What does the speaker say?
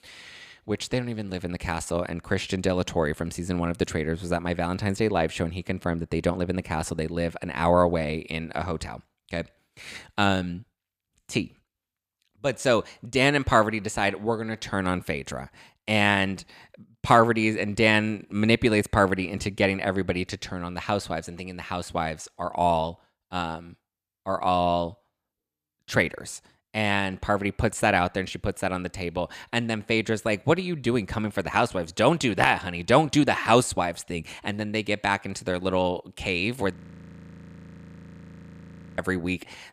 which they don't even live in the castle and christian Delatory from season one of the traitors was at my valentine's day live show and he confirmed that they don't live in the castle they live an hour away in a hotel okay um, T. But so Dan and Poverty decide we're going to turn on Phaedra, and Poverty and Dan manipulates Poverty into getting everybody to turn on the housewives and thinking the housewives are all um, are all traitors and parvati puts that out there and she puts that on the table and then phaedra's like what are you doing coming for the housewives don't do that honey don't do the housewives thing and then they get back into their little cave where every week